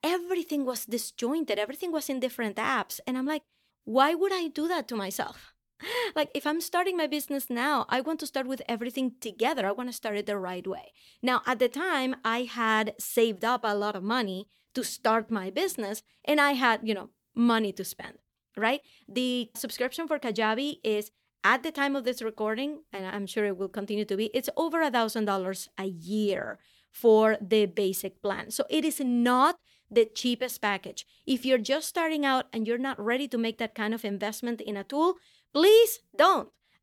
everything was disjointed everything was in different apps and i'm like why would i do that to myself like if I'm starting my business now, I want to start with everything together. I want to start it the right way. Now at the time, I had saved up a lot of money to start my business and I had you know money to spend, right? The subscription for Kajabi is at the time of this recording and I'm sure it will continue to be it's over a thousand dollars a year for the basic plan. So it is not the cheapest package. If you're just starting out and you're not ready to make that kind of investment in a tool, Please don't.